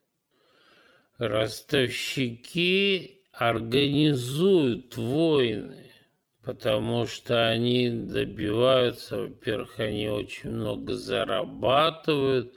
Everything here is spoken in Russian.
ростовщики организуют войны, потому что они добиваются, во-первых, они очень много зарабатывают,